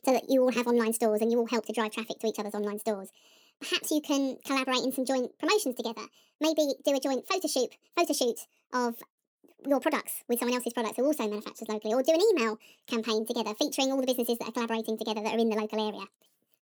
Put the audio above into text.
so that you all have online stores and you all help to drive traffic to each other's online stores perhaps you can collaborate in some joint promotions together maybe do a joint photo shoot photo shoot of your products with someone else's products who also manufactures locally or do an email Campaign together featuring all the businesses that are collaborating together that are in the local area.